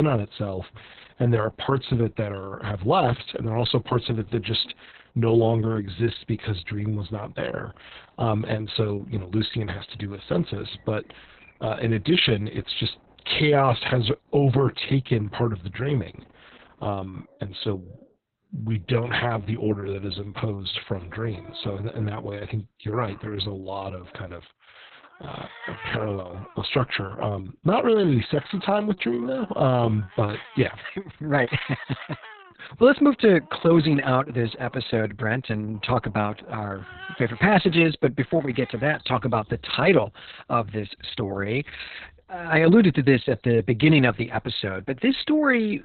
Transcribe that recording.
on itself, and there are parts of it that are have left, and there are also parts of it that just no longer exist because dream was not there. Um, and so you know Lucian has to do with census, but uh, in addition, it's just. Chaos has overtaken part of the dreaming, um, and so we don't have the order that is imposed from dream. So, in the, in that way, I think you're right. There is a lot of kind of uh, a parallel, a structure. Um, not really any sexy time with dream, though. Um, but yeah, right. well, let's move to closing out this episode, Brent, and talk about our favorite passages. But before we get to that, talk about the title of this story. I alluded to this at the beginning of the episode, but this story